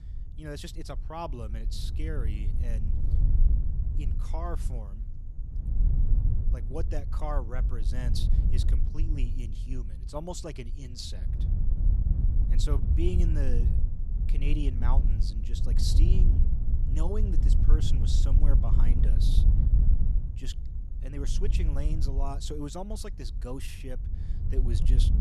You know, it's just, it's a problem and it's scary. And in car form, like what that car represents is completely inhuman. It's almost like an insect. And so, being in the Canadian mountains and just like seeing, knowing that this person was somewhere behind us, just and they were switching lanes a lot, so it was almost like this ghost ship that was